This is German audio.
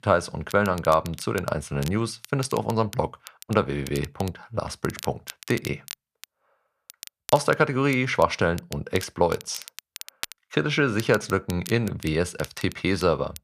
und Quellenangaben zu den einzelnen News findest du auf unserem Blog unter www.lastbridge.de. Aus der Kategorie Schwachstellen und Exploits: Kritische Sicherheitslücken in WSFTP-Server.